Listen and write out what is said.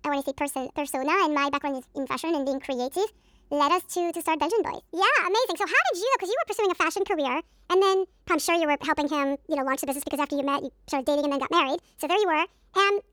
i want to say person persona and my background is in fashion and being creative led us to to start belgian boys yeah amazing so how did you though because you were pursuing a fashion career and then i'm sure you were helping him you know launch the business because after you met you started dating and then got married so there you were and